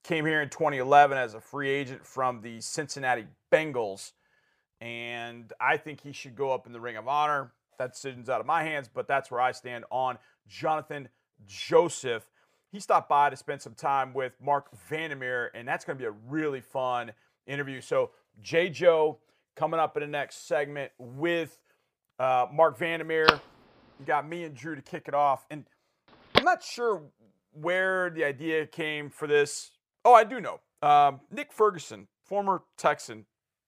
Came here in 2011 as a free agent from the Cincinnati Bengals, and I think he should go up in the Ring of Honor. That decision's out of my hands, but that's where I stand on Jonathan Joseph. He stopped by to spend some time with Mark Vandermeer, and that's gonna be a really fun interview. So, J. Joe coming up in the next segment with uh, Mark Vandermeer. You got me and Drew to kick it off. and. I'm not sure where the idea came for this. Oh, I do know. Um, Nick Ferguson, former Texan,